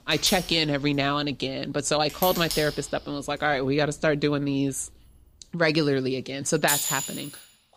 i check in every now and again but so i called my therapist up and was like all right we got to start doing these regularly again so that's happening